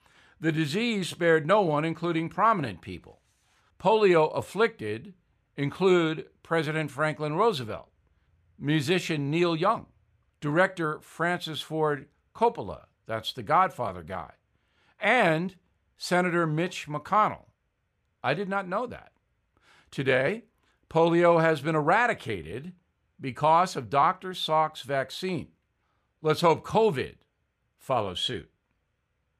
The disease spared no one, including prominent people. Polio afflicted include President Franklin Roosevelt, musician Neil Young, director Francis Ford Coppola that's the Godfather guy, and Senator Mitch McConnell. I did not know that. Today, Polio has been eradicated because of Dr. Salk's vaccine. Let's hope COVID follows suit.